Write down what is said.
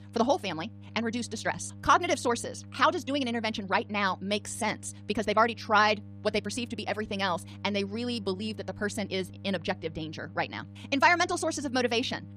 for the whole family and reduce distress? Cognitive sources how does doing an intervention right now make sense because they've already tried? What they perceive to be everything else, and they really believe that the person is in objective danger right now. Environmental sources of motivation.